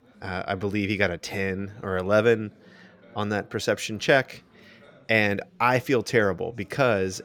I believe he got a ten or eleven on that perception check. And I feel terrible because